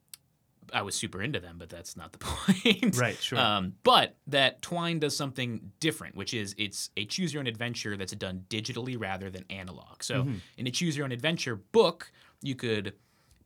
I was super into them, but that's not the point, right? Sure. Um, but that Twine does something different, which is it's a choose your own adventure that's done digitally rather than analog. So, mm-hmm. in a choose your own adventure book, you could